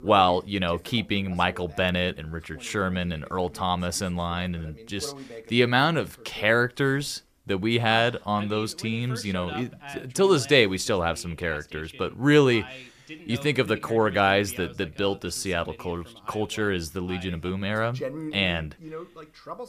while you know keeping Michael Bennett and Richard Sherman and Earl Thomas in line and just the amount of characters that we had on those teams you know it, till this day we still have some characters but really you think of the core guys that that built the Seattle culture is the Legion of Boom era and